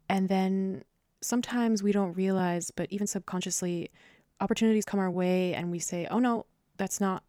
and then sometimes we don't realize but even subconsciously opportunities come our way and we say oh no that's not